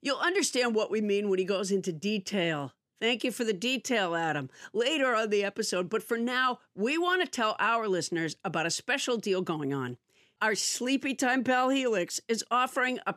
You'll understand what we mean when he goes into detail. Thank you for the detail, Adam, later on the episode. But for now, we want to tell our listeners about a special deal going on. Our Sleepy Time Pal Helix is offering